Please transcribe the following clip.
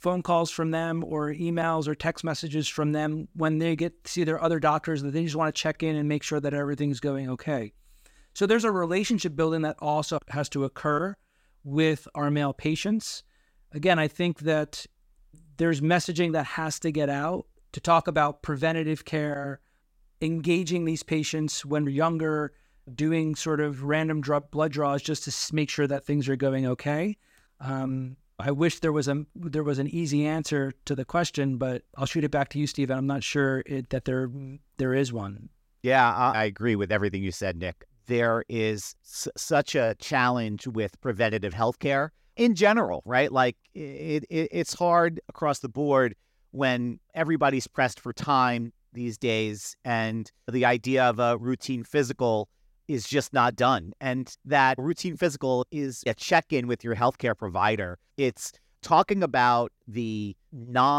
phone calls from them or emails or text messages from them when they get to see their other doctors that they just want to check in and make sure that everything's going okay so there's a relationship building that also has to occur with our male patients. Again, I think that there's messaging that has to get out to talk about preventative care, engaging these patients when they're younger, doing sort of random drug blood draws just to make sure that things are going okay. Um, I wish there was a, there was an easy answer to the question, but I'll shoot it back to you, Steve, and I'm not sure it, that there, there is one. Yeah, I-, I agree with everything you said, Nick. There is such a challenge with preventative healthcare in general, right? Like it, it, it's hard across the board when everybody's pressed for time these days, and the idea of a routine physical is just not done. And that routine physical is a check in with your healthcare provider, it's talking about the